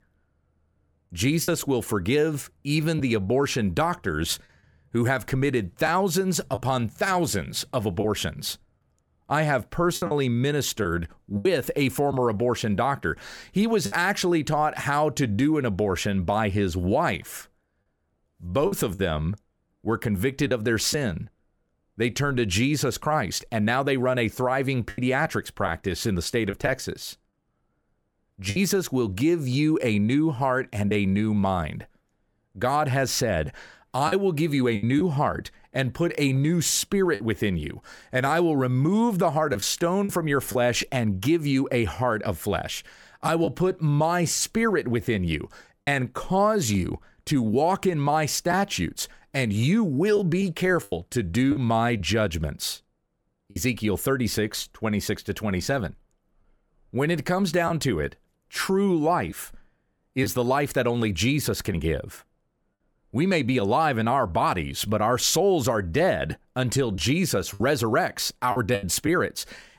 Jesus will forgive even the abortion doctors. Who have committed thousands upon thousands of abortions. I have personally ministered with a former abortion doctor. He was actually taught how to do an abortion by his wife. Both of them were convicted of their sin. They turned to Jesus Christ, and now they run a thriving pediatrics practice in the state of Texas. Jesus will give you a new heart and a new mind. God has said, I will give you a new heart and put a new spirit within you, and I will remove the heart of stone from your flesh and give you a heart of flesh. I will put my spirit within you and cause you to walk in my statutes, and you will be careful to do my judgments. Ezekiel 36, 26 27. When it comes down to it, true life is the life that only Jesus can give. We may be alive in our bodies, but our souls are dead until Jesus resurrects our dead spirits